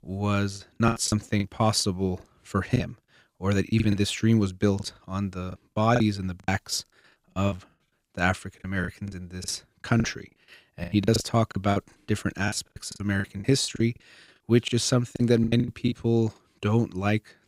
was not something possible for him, or that even this dream was built on the bodies and the backs of the African Americans in this country. And he does talk about different aspects of American history. Which is something that many people don't like